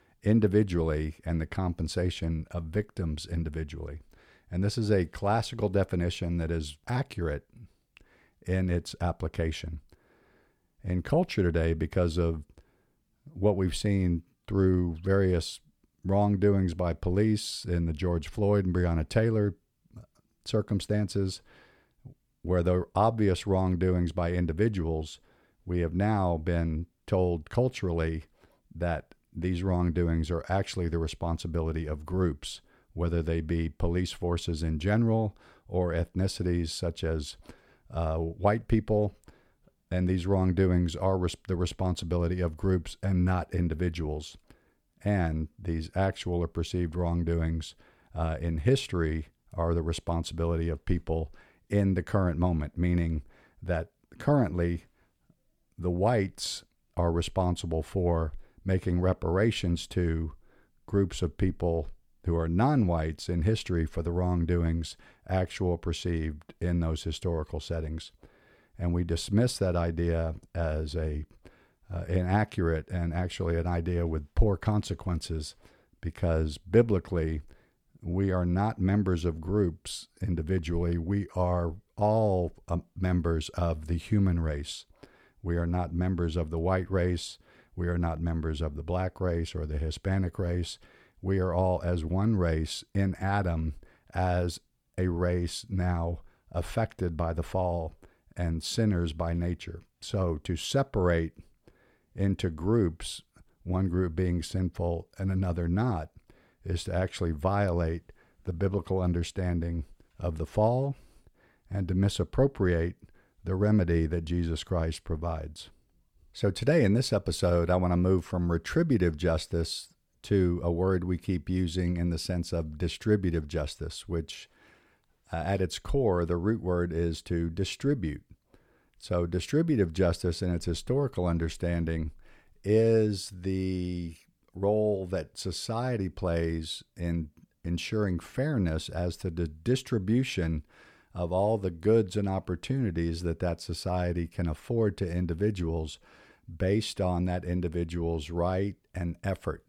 individually and the compensation of victims individually. And this is a classical definition that is accurate in its application. In culture today, because of what we've seen through various wrongdoings by police in the George Floyd and Breonna Taylor circumstances. Where the obvious wrongdoings by individuals, we have now been told culturally that these wrongdoings are actually the responsibility of groups, whether they be police forces in general or ethnicities such as uh, white people. And these wrongdoings are res- the responsibility of groups and not individuals. And these actual or perceived wrongdoings uh, in history are the responsibility of people in the current moment meaning that currently the whites are responsible for making reparations to groups of people who are non-whites in history for the wrongdoings actual perceived in those historical settings and we dismiss that idea as a uh, inaccurate and actually an idea with poor consequences because biblically we are not members of groups individually. We are all um, members of the human race. We are not members of the white race. We are not members of the black race or the Hispanic race. We are all as one race in Adam, as a race now affected by the fall and sinners by nature. So to separate into groups, one group being sinful and another not is to actually violate the biblical understanding of the fall and to misappropriate the remedy that Jesus Christ provides. So today in this episode, I want to move from retributive justice to a word we keep using in the sense of distributive justice, which at its core, the root word is to distribute. So distributive justice in its historical understanding is the Role that society plays in ensuring fairness as to the distribution of all the goods and opportunities that that society can afford to individuals based on that individual's right and effort.